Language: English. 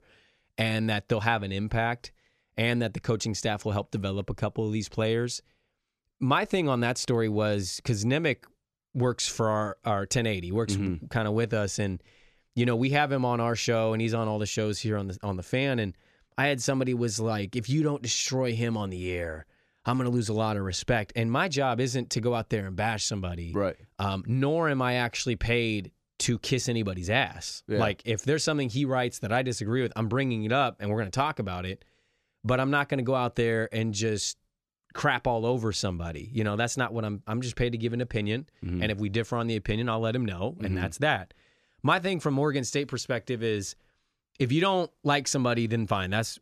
and that they'll have an impact and that the coaching staff will help develop a couple of these players. My thing on that story was cuz Nemec works for our our 1080 works mm-hmm. kind of with us and you know we have him on our show and he's on all the shows here on the on the fan and I had somebody was like if you don't destroy him on the air I'm going to lose a lot of respect and my job isn't to go out there and bash somebody. Right. Um nor am I actually paid to kiss anybody's ass. Yeah. Like if there's something he writes that I disagree with, I'm bringing it up and we're going to talk about it. But I'm not going to go out there and just crap all over somebody. You know, that's not what I'm I'm just paid to give an opinion mm-hmm. and if we differ on the opinion, I'll let him know mm-hmm. and that's that. My thing from Morgan State perspective is if you don't like somebody, then fine. That's